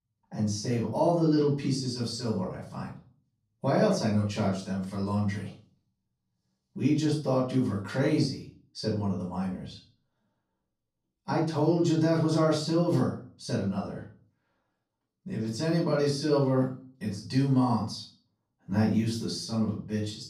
and save all the little pieces of silver I find. Why else I no charge them for laundry? We just thought you were crazy, said one of the miners. I told you that was our silver, said another. If it's anybody's silver, it's Dumont's, and that useless son of a bitch is